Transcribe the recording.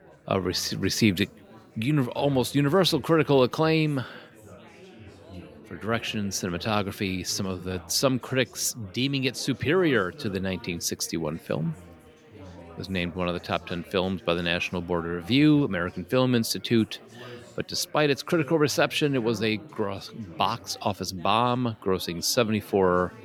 Uh, rec- received uni- almost universal critical acclaim. For direction, cinematography, some of the some critics deeming it superior to the 1961 film, it was named one of the top ten films by the National Board of Review, American Film Institute. But despite its critical reception, it was a gross box office bomb, grossing seventy-four